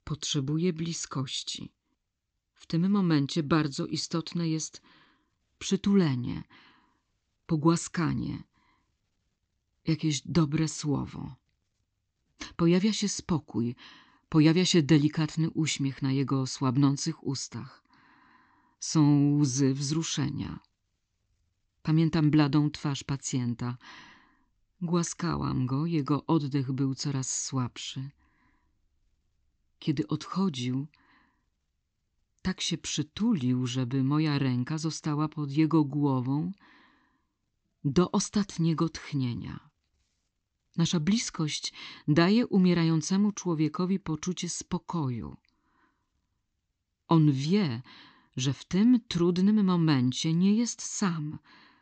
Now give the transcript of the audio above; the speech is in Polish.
potrzebuje bliskości. W tym momencie bardzo istotne jest przytulenie, pogłaskanie. Jakieś dobre słowo. Pojawia się spokój, pojawia się delikatny uśmiech na jego słabnących ustach. Są łzy wzruszenia. Pamiętam bladą twarz pacjenta. Głaskałam go, jego oddech był coraz słabszy. Kiedy odchodził, tak się przytulił, żeby moja ręka została pod jego głową do ostatniego tchnienia. Nasza bliskość daje umierającemu człowiekowi poczucie spokoju. On wie, że w tym trudnym momencie nie jest sam,